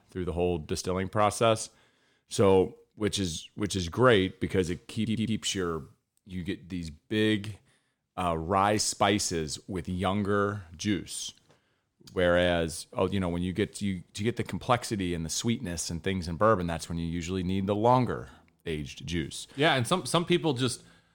through the whole distilling process. So, which is which is great because it keeps your you get these big uh, rye spices with younger juice. Whereas, oh, you know, when you get to you to get the complexity and the sweetness and things in bourbon, that's when you usually need the longer aged juice. Yeah, and some some people just